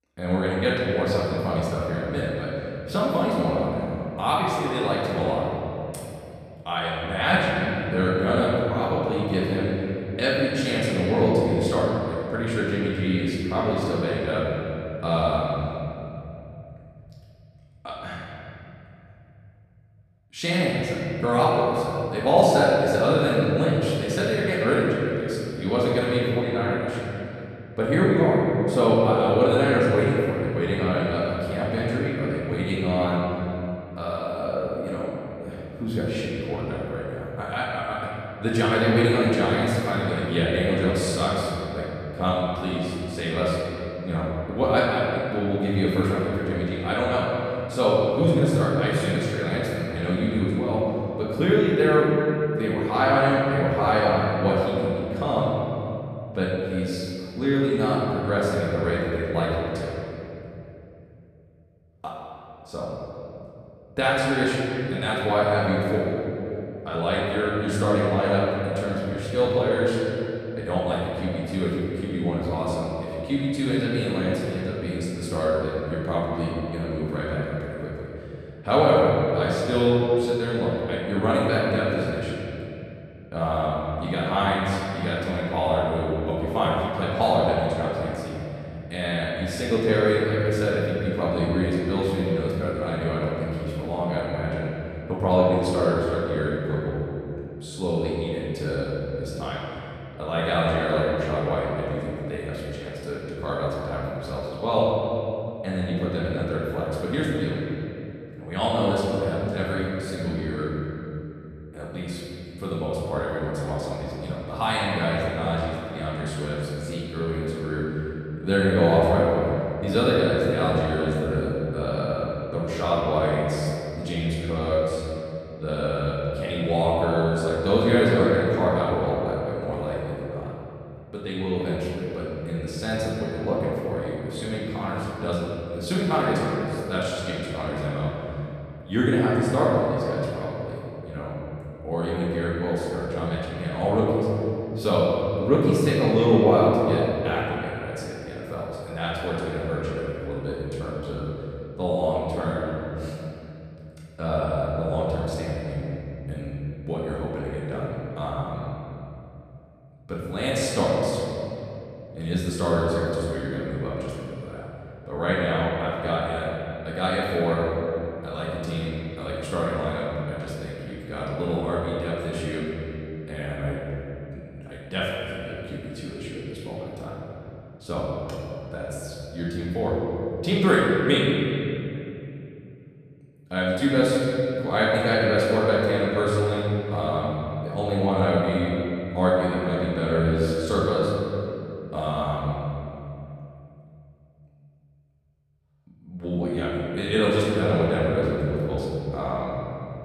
And we're going to get to more something funny stuff here in a minute, but something funny's going on there. Obviously they liked him a lot. I imagine they're gonna probably give him every chance in the world to be the starter. I'm pretty sure Jimmy G is probably still banged up. Um uh, Shanahan said it Garoppolo said it they've all said it they said other than Lynch they said they were getting rid of Jimmy basically he wasn't going to be a 49er this year but here we are so I, I, what are the Niners waiting for are they waiting on a, a camp injury are they waiting on uh you know who's got a shitty quarterback right now I, I I the are they waiting on the Giants to finally be like yeah Daniel Jones sucks like come please save us you know what I, I will we'll give you a first round pick for Jimmy G I don't know so who's going to start i assume it's trey lance and i know you do as well but clearly they're they were high on him they were high on what he could become but he's clearly not progressing at the rate that they'd like him to uh, so that's your issue and that's why i have you at four i like your your starting lineup in terms of your skill players I don't like your QB two. I think your QB one is awesome. If your QB two ends up being Lance and he ends up being the starter, then you're probably gonna move right back up pretty quickly. However, I still sit there and look. I, your running back depth is an issue. Um, you got Hines. You got Tony Pollard. Who? Okay, fine. If you play Pollard, that means you're not playing Zeke. And uh, you, Singletary. Like I said, I think you probably agree as a Bills fan. You know this better than I do. I don't think he's for long. I'd imagine he'll probably be the starter to start the year, and Cook will slowly eat into his time. I like Algier. I like Rashad White. I do think that they have some chance to, to carve out some time for themselves as well. And then you put them in that third flex. But here's the deal. And we all know this because it happens every single year, at least for the most part, every once in a while. Some of these, you know, the high-end guys, the Najis, the DeAndre Swifts, Zeke early in his career, they're going to go off right away. These other guys, the Algiers, the, uh, the Rashad Whites, the James Cooks. The Kenny Walkers, like those guys aren't going to carve out a role right away, more likely than not. But they will eventually. But in the sense of what you're looking for, you assuming Connors doesn't assuming Connor gets hurt, because that's just James Connor's MO, you're going to have to start one of these guys probably, you know, or even a Garrett Wilson or a John Mechie. Again, all rookies. So rookies take a little while to get acclimated, I'd say, to the NFLs. And that's where it's going to hurt you, I think, a little bit in terms of the long-term uh the long term standing and and what you're hoping to get done um but if lance starts and is the starter in San Francisco you're going to move up just because of that but right now I've got you I got you 4 I like your team I like your starting lineup I just think you've got a little RB depth issue and I I definitely think you have a QB2 issue at this moment in time so that's your team 4 team 3 me I have the two best. I think I have the best quarterback tandem personally. Um, the only one I would be argue that might be better is Serpas. Um, well, yeah, I mean, it, it'll just depend on what Denver does with with Wilson, um,